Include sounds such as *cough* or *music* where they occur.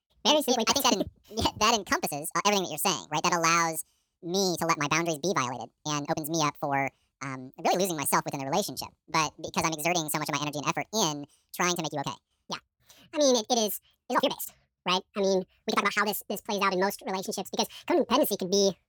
Very and simply, it, put. I think that in *laughs* yeah, that encompasses uh, everything that you're saying, right? That allows me to let my boundaries be violated and opens me up for um, really losing myself within the relationship. But because I'm exerting so much of my energy and effort in trying to make you okay, yeah, I mean it. It is, it is all fear based right i mean we could talk about how this this plays out in most relationships because codependency could be